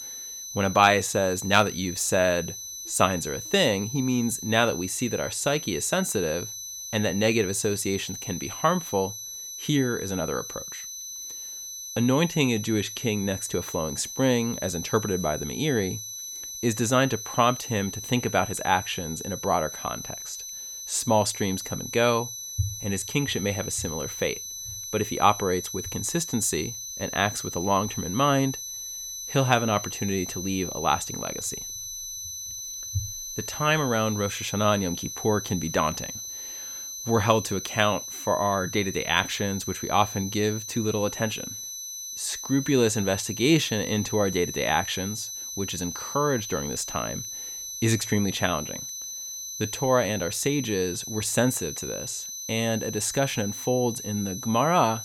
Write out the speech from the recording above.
When Abaye says, Now that you've said signs are a thing, he means now that we see that our psyche is sensitive and that negative associations can be harmful, here is another approach. Anointing a Jewish king next to a flowing spring, as interpreted by the Meiri, is designed to prompt him to think about his actions in a broader context. Small streams come and go and his kingship may have a similar fate. But if he operates with consistency and acts with a long term in mind, he'll have an opportunity to leave a lasting legacy. The time around Rosh Hashanah and Yom Kippur can be daunting. We're held to account for our day-to-day actions, which we often give too little attention. Scrupulous investigation into our day-to-day actions, which is encouraged during this time, is extremely challenging. The Torah and our sages were sensitive to this. And a discussion unfolds in the Gemara